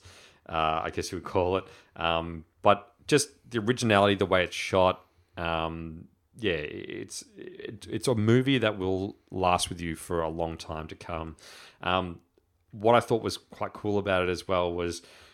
Uh, I guess you would call it, um, but just the originality, the way it's shot. Um, yeah, it's it, it's a movie that will last with you for a long time to come. Um, what I thought was quite cool about it as well was